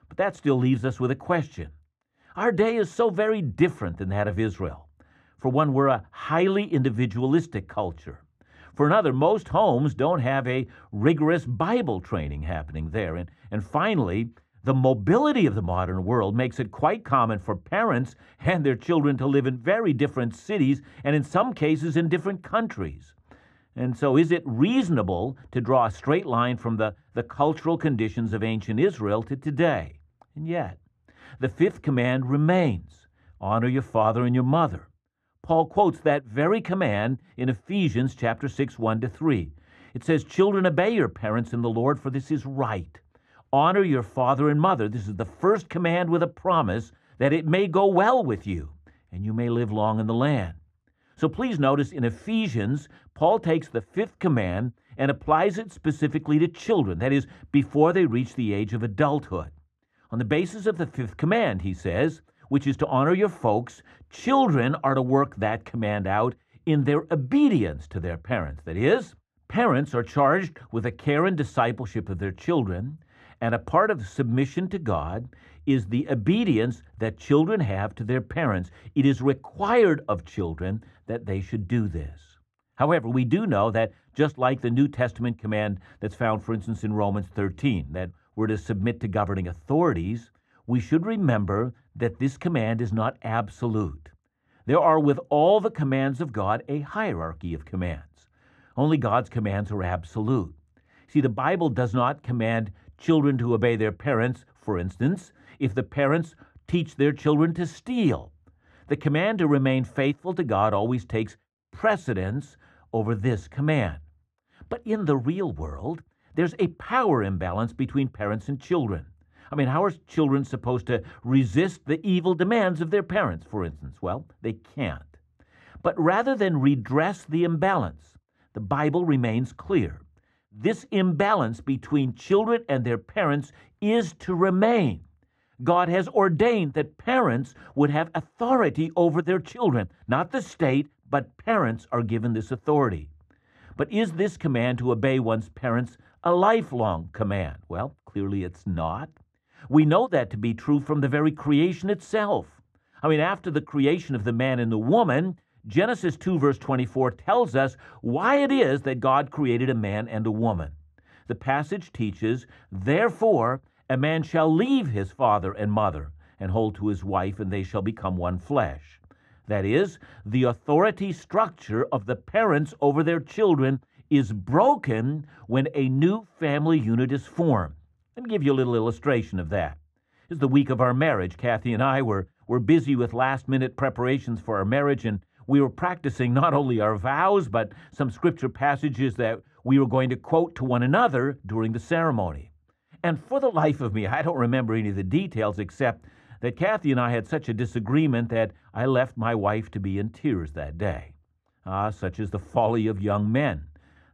But that still leaves us with a question. Our day is so very different than that of Israel. For one, we're a highly individualistic culture. For another, most homes don't have a rigorous Bible training happening there. And, and finally, the mobility of the modern world makes it quite common for parents and their children to live in very different cities and, in some cases, in different countries and so is it reasonable to draw a straight line from the, the cultural conditions of ancient israel to today. and yet the fifth command remains honor your father and your mother paul quotes that very command in ephesians chapter 6 1 to 3 it says children obey your parents in the lord for this is right honor your father and mother this is the first command with a promise that it may go well with you and you may live long in the land. So, please notice in Ephesians, Paul takes the fifth command and applies it specifically to children, that is, before they reach the age of adulthood. On the basis of the fifth command, he says, which is to honor your folks, children are to work that command out in their obedience to their parents. That is, parents are charged with the care and discipleship of their children. And a part of submission to God is the obedience that children have to their parents. It is required of children that they should do this. However, we do know that just like the New Testament command that's found, for instance, in Romans 13, that we're to submit to governing authorities, we should remember that this command is not absolute. There are with all the commands of God a hierarchy of commands, only God's commands are absolute. See, the Bible does not command children to obey their parents, for instance, if the parents teach their children to steal. The command to remain faithful to God always takes precedence over this command. But in the real world, there's a power imbalance between parents and children. I mean, how are children supposed to resist the evil demands of their parents, for instance? Well, they can't. But rather than redress the imbalance, the Bible remains clear. This imbalance between children and their parents is to remain. God has ordained that parents would have authority over their children. Not the state, but parents are given this authority. But is this command to obey one's parents a lifelong command? Well, clearly it's not. We know that to be true from the very creation itself. I mean, after the creation of the man and the woman, Genesis 2, verse 24 tells us why it is that God created a man and a woman. The passage teaches, Therefore a man shall leave his father and mother, and hold to his wife, and they shall become one flesh. That is, the authority structure of the parents over their children is broken when a new family unit is formed. Let me give you a little illustration of that. was the week of our marriage. Kathy and I were, were busy with last-minute preparations for our marriage, and we were practicing not only our vows, but some scripture passages that we were going to quote to one another during the ceremony. And for the life of me, I don't remember any of the details except that Kathy and I had such a disagreement that I left my wife to be in tears that day. Ah, uh, such is the folly of young men.